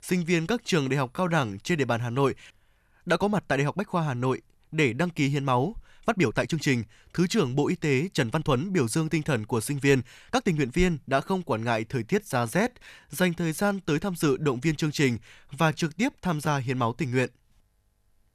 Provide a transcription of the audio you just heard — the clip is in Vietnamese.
sinh viên các trường đại học cao đẳng trên địa bàn Hà Nội đã có mặt tại Đại học Bách khoa Hà Nội để đăng ký hiến máu. Phát biểu tại chương trình, Thứ trưởng Bộ Y tế Trần Văn Thuấn biểu dương tinh thần của sinh viên, các tình nguyện viên đã không quản ngại thời tiết giá rét dành thời gian tới tham dự động viên chương trình và trực tiếp tham gia hiến máu tình nguyện.